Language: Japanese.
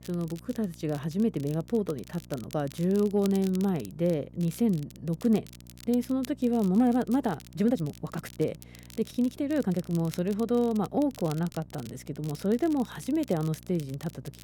その僕たちが初めてメガポートに立ったのが15年前で2006年でその時はもうま,だまだ自分たちも若くてで聞きに来ている観客もそれほどまあ多くはなかったんですけどもそれでも初めてあのステージに立った時